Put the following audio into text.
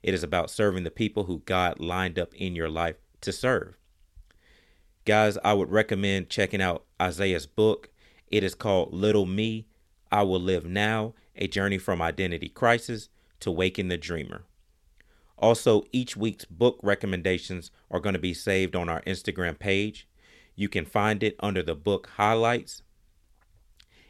it is about serving the people who God lined up in your life to serve. Guys, I would recommend checking out Isaiah's book, it is called Little Me I Will Live Now. A Journey from Identity Crisis to Waking the Dreamer. Also, each week's book recommendations are going to be saved on our Instagram page. You can find it under the book highlights.